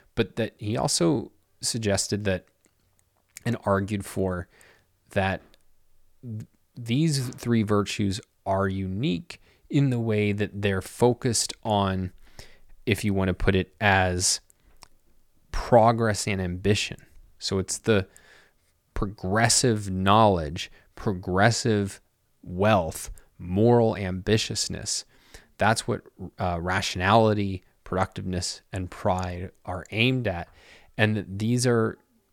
But that he also suggested that and argued for that th- these three virtues are unique in the way that they're focused on if you want to put it as progress and ambition so it's the progressive knowledge progressive wealth moral ambitiousness that's what uh, rationality productiveness and pride are aimed at and these are